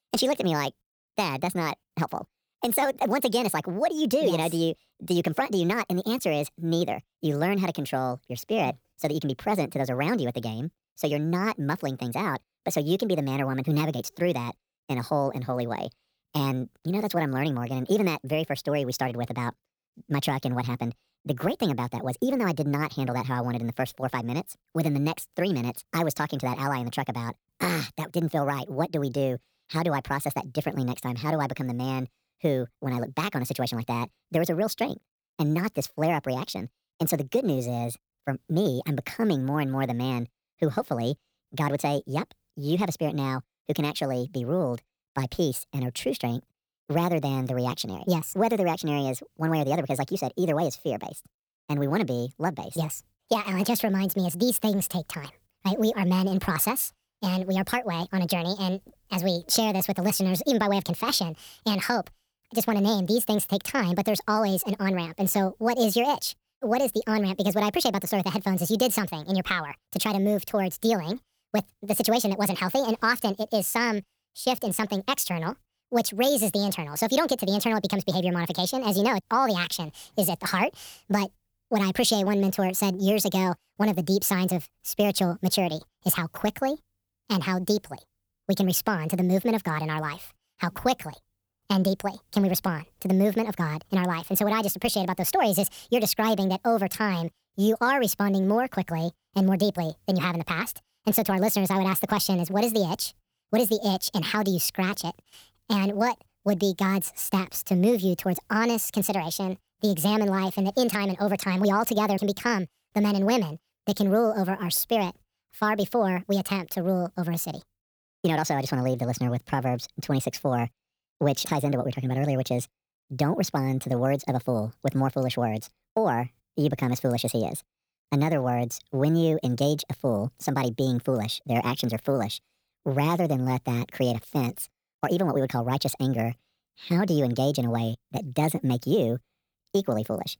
And she looked at me like, "Dad, that's not helpful." And so once again it's like, what do you do, yes. you know? Do you do you confront? Do you not? And the answer is neither. You learn how to control your spirit so that you can be present to those around you at the game. So you're not muffling things out, but so you can be the man or woman who navigates through that in a whole and holy way. And, you know, that's what I'm learning, Morgan. And even that very first story we started with about my truck and what happened. The great thing about that was, even though I did not handle that how I wanted in the first four or five minutes, Within the next three minutes, I was talking to that ally in the truck about, ah, that didn't feel right. What do we do? How do I process that differently next time? How do I become the man who, when I look back on a situation like that, there was a real strength and not this flare up reaction? And so the good news is for me, I'm becoming more and more the man who hopefully God would say, yep, you have a spirit now who can actually be ruled by peace and our true strength rather than the reactionary yes whether the reactionary is one way or the other because like you said either way is fear based and we want to be love based yes yeah Alan, it just reminds me as these things take time right we are men in process and we are part way on a journey and as we share this with the listeners even by way of confession and hope I just want to name these things take time but there's always an on-ramp. And so what is your itch? What is the on-ramp because what I appreciate about the story with the headphones is you did something in your power to try to move towards dealing with the situation that wasn't healthy and often it is some shift in something external which raises the internal. So if you don't get to the internal it becomes behavior modification as you know all the action is at the heart but what I appreciate, one mentor said years ago one of the deep signs of spiritual maturity is how quickly and how deeply we can respond to the movement of God in our life. How quickly and deeply can we respond to the movement of God in our life? And so, what I just appreciate about those stories is you're describing that over time, you are responding more quickly and more deeply. Than you have in the past. And so, to our listeners, I would ask the question is what is the itch? What is the itch, and how do you scratch it? And what would be God's steps to move you towards honest consideration, the examine life, and that in time and over time, we all together can become the men and women that can rule over our spirit far before we attempt to rule over a city? You know, it also, I just want to leave the listener with Proverbs 26, 4, which ties into what we were talking about earlier, which is don't respond to the words of a fool with more foolish words, or you become as foolish as he is. In other words, when you engage a fool, somebody being foolish, their actions are foolish, rather than let that create offense or even what we would call righteous anger. How do you engage in a way that doesn't make you equally foolish?